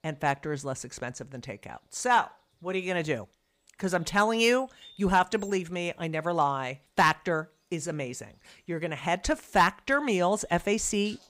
And factor is less expensive than takeout. So, what are you going to do? Because I'm telling you, you have to believe me. I never lie. Factor is amazing. You're going to head to Factor Meals, F A C